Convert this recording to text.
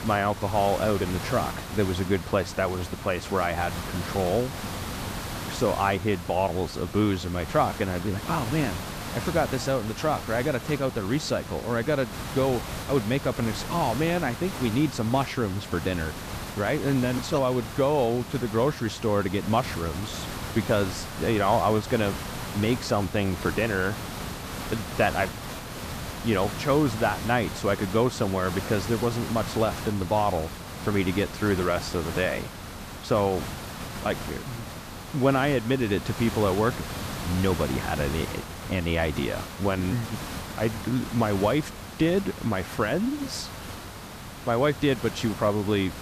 my alcohol out in the truck. That was a good place. That was the place where I had control. So I hid bottles of booze in my truck and I'd be like, oh man, I forgot this out in the truck, or I got to take out the recycle, or I got to go. I would make up an excuse, oh man, I think we need some mushrooms for dinner. Right, and then so I would go to the grocery store to get mushrooms because you know I was gonna make something for dinner that I, you know, chose that night so I could go somewhere because there wasn't much left in the bottle for me to get through the rest of the day. So, like when I admitted it to people at work, nobody had any any idea. When I, my wife did, my friends, my wife did, but she would probably